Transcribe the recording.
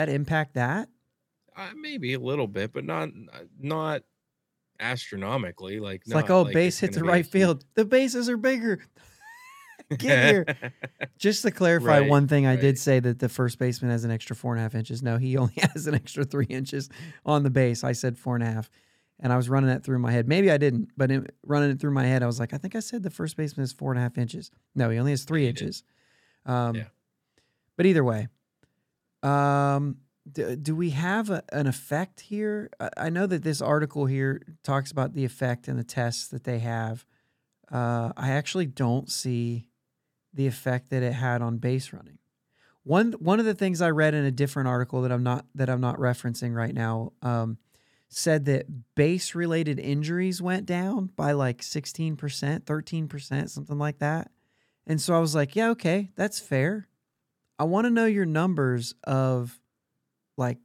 impact that? Uh, maybe a little bit, but not not astronomically. Like, it's not, like, oh, like base hits the right field. Here. The bases are bigger. Get here. Just to clarify right, one thing, right. I did say that the first baseman has an extra four and a half inches. No, he only has an extra three inches on the base. I said four and a half. And I was running that through my head. Maybe I didn't, but it, running it through my head, I was like, I think I said the first baseman is four and a half inches. No, he only has three he inches. Um, yeah. But either way, um, do, do we have a, an effect here? I, I know that this article here talks about the effect and the tests that they have. Uh, I actually don't see. The effect that it had on base running. One one of the things I read in a different article that I'm not that I'm not referencing right now um, said that base related injuries went down by like sixteen percent, thirteen percent, something like that. And so I was like, yeah, okay, that's fair. I want to know your numbers of like